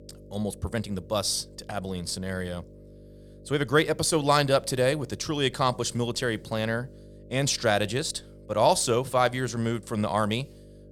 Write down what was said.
almost preventing the bus to Abilene scenario so we have a great episode lined up today with a truly accomplished military planner and strategist, but also five years removed from the army,